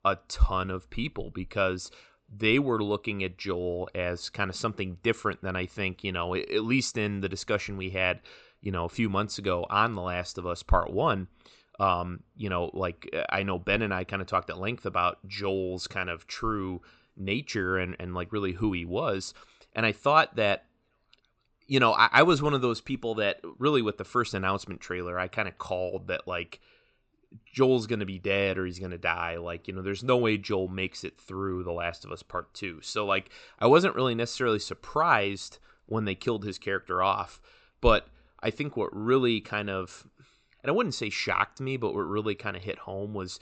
a ton of people because they were looking at Joel as kind of something different than I think, you know, at least in the discussion we had, you know, a few months ago on The Last of Us Part One. Um, you know, like I know Ben and I kind of talked at length about Joel's kind of true nature and, and like really who he was. And I thought that, you know, I, I was one of those people that really with the first announcement trailer, I kind of called that like, Joel's going to be dead or he's going to die like you know there's no way Joel makes it through The Last of Us Part 2. So like I wasn't really necessarily surprised when they killed his character off, but I think what really kind of and I wouldn't say shocked me, but what really kind of hit home was